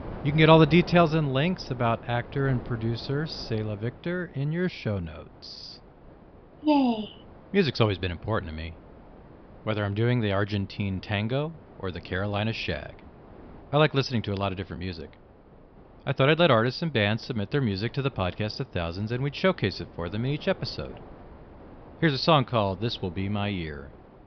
you can get all the details and links about actor and producer selah victor in your show notes yay. music's always been important to me whether i'm doing the argentine tango or the carolina shag i like listening to a lot of different music. I thought I'd let artists and bands submit their music to the podcast of thousands and we'd showcase it for them in each episode. Here's a song called This Will Be My Year